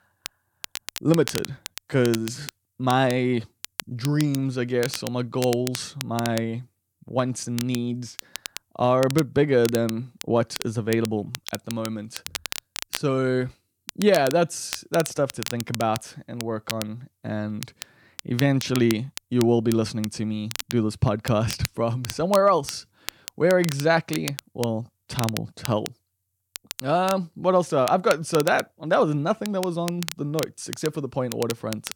limited because my dreams, I guess, or my goals, my, wants and needs are a bit bigger than what is available at the moment so yeah that's that's stuff to think about and work on and eventually you will be listening to me do this podcast from somewhere else where exactly well time will tell um what else i've got so that that was nothing that was on the notes except for the point waterfront